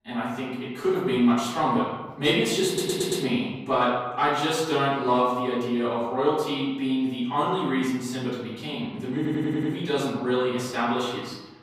and I think it could have been much stronger. Maybe it's just me, but. I just don't love the idea of royalty being the only reason Simba to be king. The movie doesn't really establish his